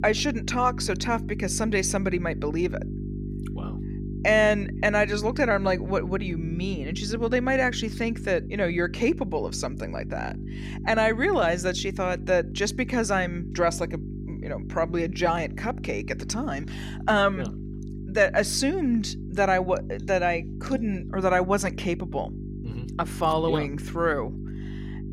I shouldn't talk so tough because someday somebody might believe it. Wow and and i just looked at her i'm like what what do you mean and she said well they might actually think that you know you're capable of something like that and i realized that she thought that just because i'm dressed like a you know probably a giant cupcake at the time um yeah. that assumed that i wa- that i couldn't or that i wasn't capable mm-hmm. of following yeah. through